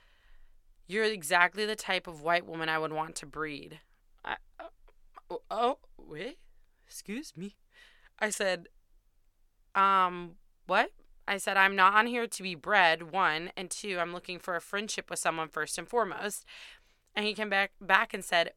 you're exactly the type of white woman I would want to breed. I, oh, oh, wait. Excuse me. I said um what? I said I'm not on here to be bred. One, and two, I'm looking for a friendship with someone first and foremost. And he came back back and said,